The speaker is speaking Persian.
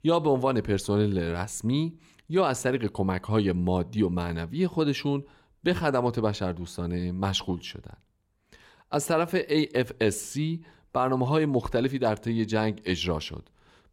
یا به عنوان پرسنل رسمی یا از طریق کمکهای مادی و معنوی خودشون به خدمات بشر دوستانه مشغول شدند. از طرف AFSC برنامه های مختلفی در طی جنگ اجرا شد